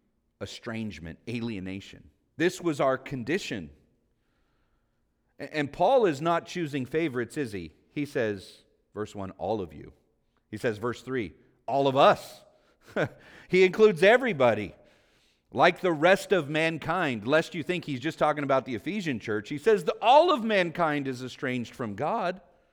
estrangement, alienation. This was our condition. And Paul is not choosing favorites, is he? He says, verse 1, all of you. He says, verse 3, all of us. he includes everybody, like the rest of mankind. Lest you think he's just talking about the Ephesian church, he says that all of mankind is estranged from God,